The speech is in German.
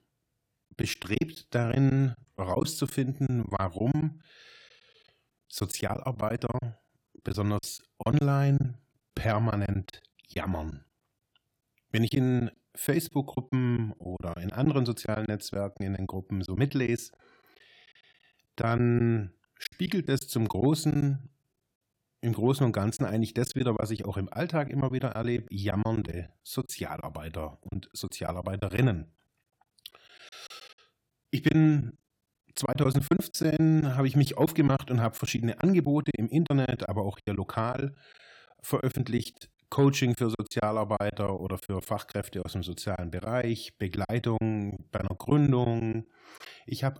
bestrebt darin, herauszufinden, warum Sozialarbeiter besonders online, permanent, jammern. Wenn ich in Facebook-Gruppen oder in anderen sozialen Netzwerken in den Gruppen so mitles, dann spiegelt es zum Großen, im Großen und Ganzen eigentlich das wieder, was ich auch im Alltag immer wieder erlebe, jammernde Sozialarbeiter und Sozialarbeiterinnen. Ich bin 2015 habe ich mich aufgemacht und habe verschiedene Angebote im Internet, aber auch hier lokal veröffentlicht. Coaching für Sozialarbeiter oder für Fachkräfte aus dem sozialen Bereich, Begleitung bei einer Gründung. Ich habe